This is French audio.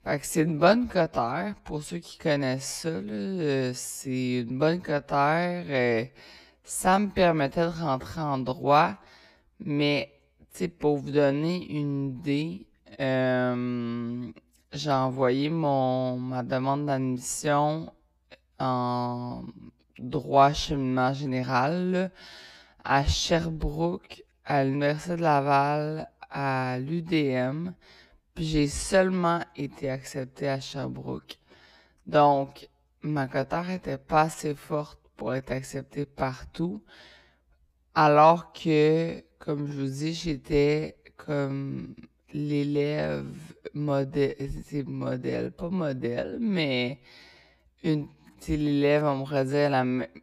Fait que c'est une bonne cotère, pour ceux qui connaissent ça, là, c'est une bonne cotère. Et ça me permettait de rentrer en droit, mais, tu pour vous donner une idée, euh, j'ai envoyé mon, ma demande d'admission en droit à cheminement général là, à Sherbrooke, à l'Université de Laval, à l'UDM. Puis j'ai seulement été acceptée à Sherbrooke. Donc, ma coteur était pas assez forte pour être acceptée partout. Alors que, comme je vous dis, j'étais comme l'élève modè- c'est modèle, pas modèle, mais une, l'élève, on me la m-